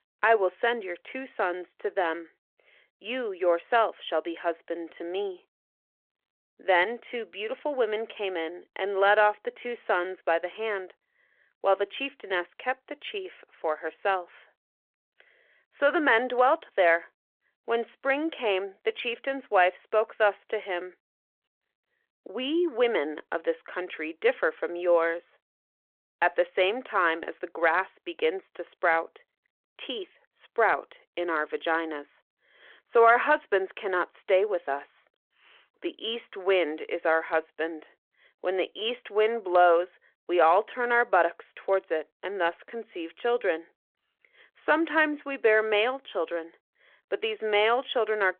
I will send your two sons to them. You yourself shall be husband to me. Then two beautiful women came in and led off the two sons by the hand, while the chieftainess kept the chief for herself. So the men dwelt there. When spring came, the chieftain's wife spoke thus to him We women of this country differ from yours. At the same time as the grass begins to sprout, teeth sprout in our vaginas. So our husbands cannot stay with us. The east wind is our husband. When the east wind blows, we all turn our buttocks towards it and thus conceive children. Sometimes we bear male children, but these male children are